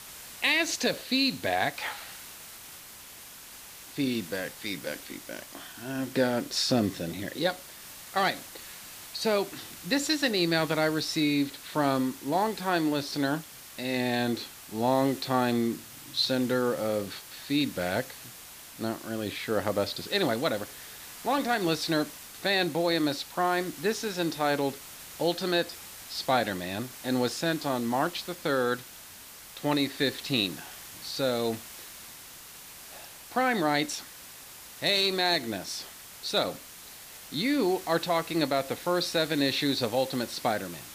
as to feedback feedback feedback feedback i've got something here yep all right so this is an email that i received from long time listener and long time sender of feedback not really sure how best to... Say. anyway whatever Longtime listener fanboy ms prime this is entitled ultimate spider-man and was sent on march the 3rd 2015 so prime writes hey magnus so you are talking about the first seven issues of ultimate spider-man